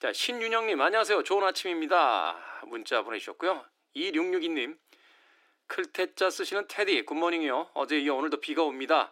자 신윤영님 안녕하세요 좋은 아침입니다 문자 보내주셨고요 2662님 클테자 쓰시는 테디 굿모닝이요 어제 이어 오늘도 비가 옵니다